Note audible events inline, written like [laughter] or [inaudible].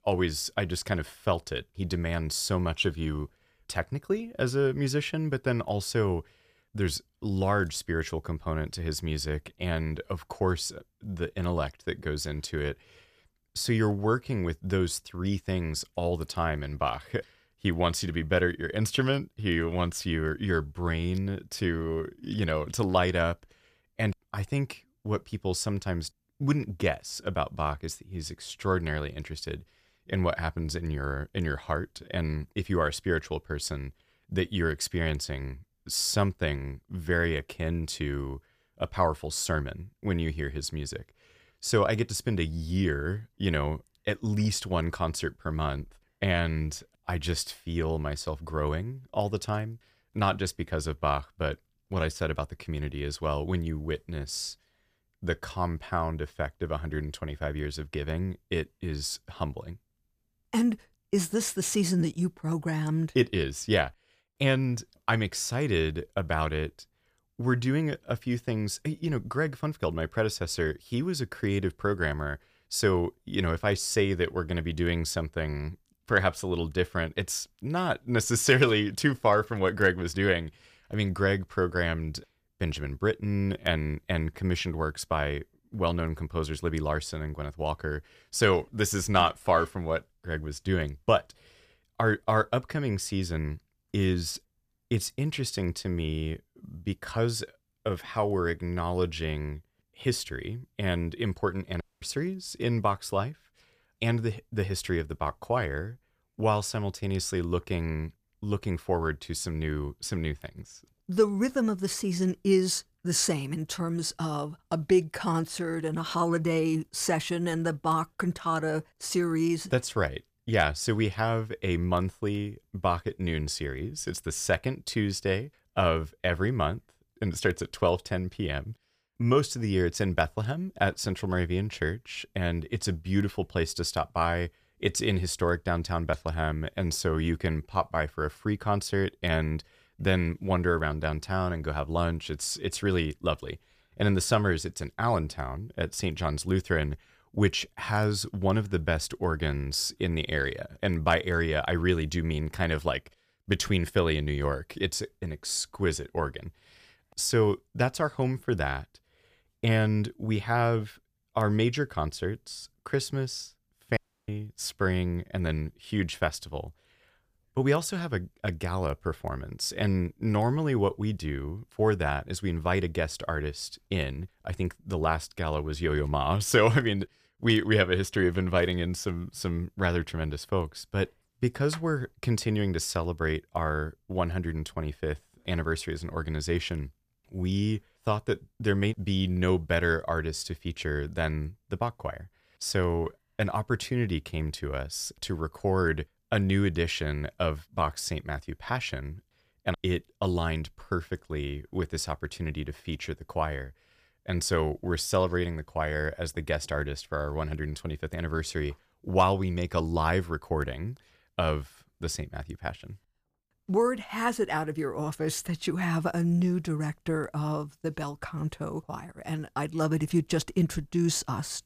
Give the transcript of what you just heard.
always I just kind of felt it. He demands so much of you technically as a musician, but then also there's large spiritual component to his music, and of course the intellect that goes into it. So you're working with those three things all the time in Bach. [laughs] He wants you to be better at your instrument. He wants your your brain to, you know, to light up. And I think what people sometimes wouldn't guess about Bach is that he's extraordinarily interested in what happens in your in your heart. And if you are a spiritual person, that you're experiencing something very akin to a powerful sermon when you hear his music. So I get to spend a year, you know, at least one concert per month and i just feel myself growing all the time not just because of bach but what i said about the community as well when you witness the compound effect of 125 years of giving it is humbling and is this the season that you programmed it is yeah and i'm excited about it we're doing a few things you know greg funfeld my predecessor he was a creative programmer so you know if i say that we're going to be doing something perhaps a little different it's not necessarily too far from what greg was doing i mean greg programmed benjamin britten and, and commissioned works by well-known composers libby larson and gwyneth walker so this is not far from what greg was doing but our, our upcoming season is it's interesting to me because of how we're acknowledging history and important anniversaries in box life and the, the history of the Bach choir while simultaneously looking looking forward to some new some new things the rhythm of the season is the same in terms of a big concert and a holiday session and the Bach cantata series That's right yeah so we have a monthly Bach at noon series it's the second Tuesday of every month and it starts at 12:10 p.m most of the year it's in Bethlehem at Central Moravian Church and it's a beautiful place to stop by. It's in historic downtown Bethlehem and so you can pop by for a free concert and then wander around downtown and go have lunch. It's it's really lovely. And in the summers it's in Allentown at St. John's Lutheran, which has one of the best organs in the area. And by area I really do mean kind of like between Philly and New York. It's an exquisite organ. So that's our home for that. And we have our major concerts Christmas, family, spring, and then huge festival. But we also have a, a gala performance. And normally, what we do for that is we invite a guest artist in. I think the last gala was Yo Yo Ma. So, I mean, we, we have a history of inviting in some, some rather tremendous folks. But because we're continuing to celebrate our 125th anniversary as an organization, we. Thought that there may be no better artist to feature than the Bach Choir. So, an opportunity came to us to record a new edition of Bach's St. Matthew Passion, and it aligned perfectly with this opportunity to feature the choir. And so, we're celebrating the choir as the guest artist for our 125th anniversary while we make a live recording of the St. Matthew Passion. Word has it out of your office that you have a new director of the Belcanto choir and I'd love it if you'd just introduce us